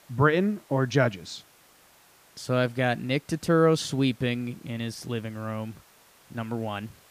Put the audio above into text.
britain or judges so i've got nick deturo sweeping in his living room number one